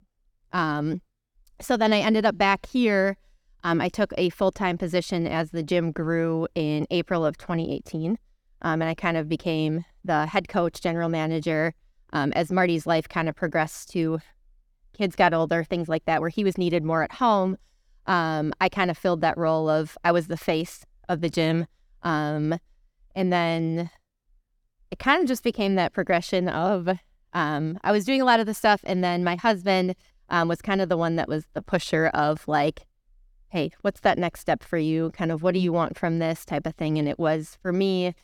um, so then i ended up back here um, i took a full-time position as the gym grew in april of 2018 um, and i kind of became the head coach general manager um, as marty's life kind of progressed to kids got older things like that where he was needed more at home um, i kind of filled that role of i was the face of the gym. Um, and then it kind of just became that progression of um, I was doing a lot of the stuff. And then my husband um, was kind of the one that was the pusher of like, hey, what's that next step for you? Kind of what do you want from this type of thing? And it was for me,